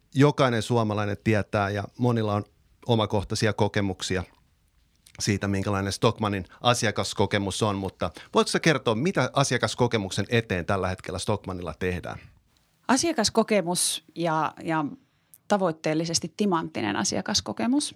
jokainen suomalainen tietää ja monilla on omakohtaisia kokemuksia siitä, minkälainen Stockmanin asiakaskokemus on, mutta voitko sä kertoa, mitä asiakaskokemuksen eteen tällä hetkellä Stockmanilla tehdään? Asiakaskokemus ja, ja tavoitteellisesti timanttinen asiakaskokemus